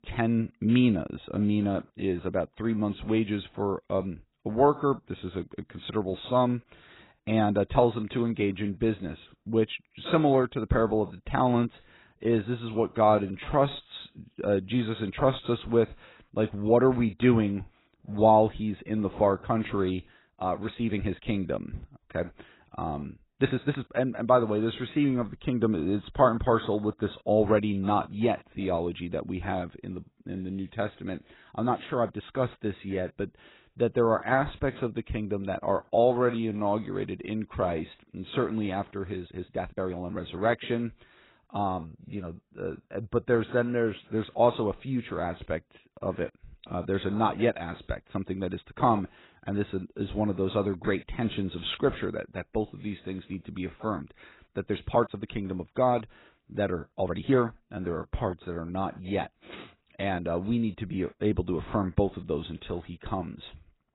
10 minas a mina is about 3 months wages for um, a worker this is a, a considerable sum and uh, tells them to engage in business which similar to the parable of the talents is this is what god entrusts uh, jesus entrusts us with like what are we doing while he's in the far country uh receiving his kingdom okay um this is this is and and by the way, this receiving of the kingdom it's part and parcel with this already not yet theology that we have in the in the New Testament. I'm not sure I've discussed this yet, but that there are aspects of the kingdom that are already inaugurated in Christ, and certainly after his his death, burial, and resurrection. Um, you know, uh, but there's then there's there's also a future aspect of it. Uh, there's a not yet aspect, something that is to come, and this is one of those other great tensions of Scripture that that both of these things need to be affirmed, that there's parts of the kingdom of God that are already here, and there are parts that are not yet, and uh, we need to be able to affirm both of those until He comes.